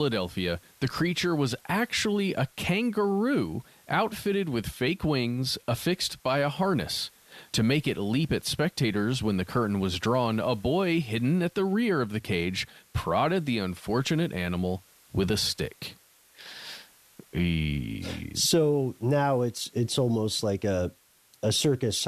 the creature was actually a kangaroo outfitted with fake wings affixed by a harness. To make it leap at spectators when the curtain was drawn, a boy hidden at the rear of the cage prodded the unfortunate animal with a stick. E- so now it's it's almost like a, a circus